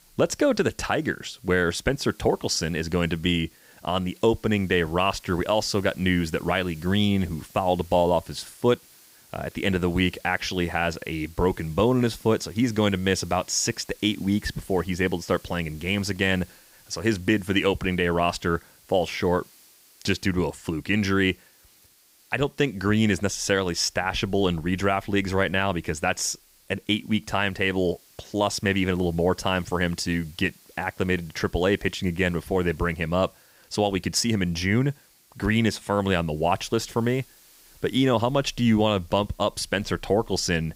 Let's go to the Tigers, where Spencer Torkelson is going to be on the opening day roster. We also got news that Riley Green, who fouled a ball off his foot uh, at the end of the week, actually has a broken bone in his foot. So he's going to miss about six to eight weeks before he's able to start playing in games again. So his bid for the opening day roster falls short just due to a fluke injury. I don't think Green is necessarily stashable in redraft leagues right now because that's an eight week timetable plus maybe even a little more time for him to get acclimated to aaa pitching again before they bring him up so while we could see him in june green is firmly on the watch list for me but you know how much do you want to bump up Spencer Torkelson,